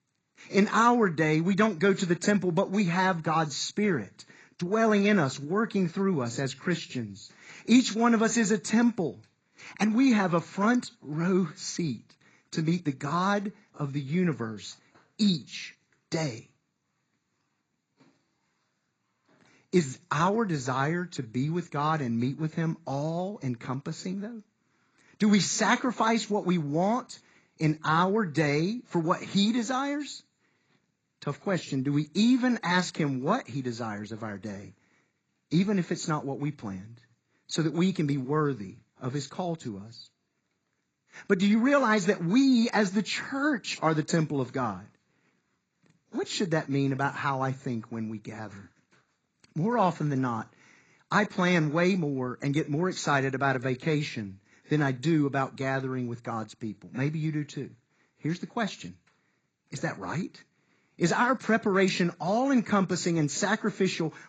In our day, we don't go to the temple, but we have God's Spirit dwelling in us, working through us as Christians. Each one of us is a temple, and we have a front row seat to meet the God. Of the universe each day. Is our desire to be with God and meet with Him all encompassing, though? Do we sacrifice what we want in our day for what He desires? Tough question. Do we even ask Him what He desires of our day, even if it's not what we planned, so that we can be worthy of His call to us? But do you realize that we, as the church, are the temple of God? What should that mean about how I think when we gather? More often than not, I plan way more and get more excited about a vacation than I do about gathering with God's people. Maybe you do too. Here's the question Is that right? Is our preparation all encompassing and sacrificial